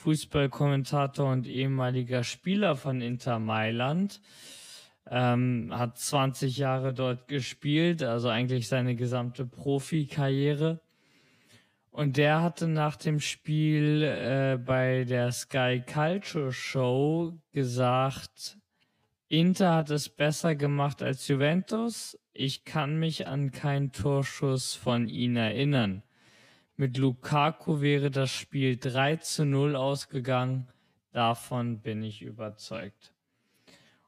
und ehemaliger Spieler von Inter-Mailand, hat 20 Jahre dort gespielt, also eigentlich seine gesamte Profikarriere. Und der hatte nach dem Spiel bei der Sky Culture Show gesagt, Inter hat es besser gemacht als Juventus, ich kann mich an keinen Torschuss von ihm erinnern. Mit Lukaku wäre das Spiel 3 zu 0 ausgegangen. Davon bin ich überzeugt.